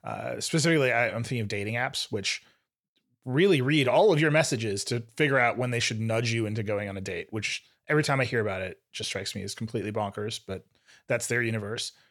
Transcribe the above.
specifically, I'm thinking of dating apps, which really read all of your messages to figure out when they should nudge you into going on a date. Which every time I hear about it, just strikes me as completely bonkers. But that's their universe.